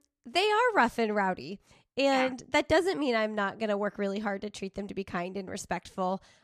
they are rough and rowdy and yeah. that doesn't mean i'm not going to work really hard to treat them to be kind and respectful